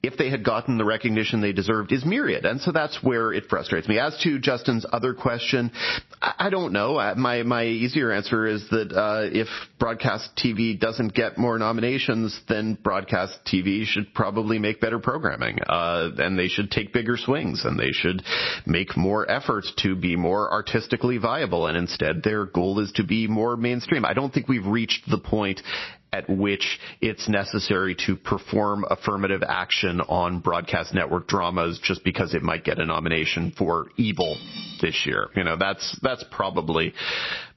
if they had gotten the recognition they deserved is myriad. And so that's where it frustrates me. As to Justin's other question, i don't know my, my easier answer is that uh, if broadcast tv doesn't get more nominations then broadcast tv should probably make better programming uh, and they should take bigger swings and they should make more effort to be more artistically viable and instead their goal is to be more mainstream i don't think we've reached the point at which it's necessary to perform affirmative action on broadcast network dramas just because it might get a nomination for evil this year. You know, that's that's probably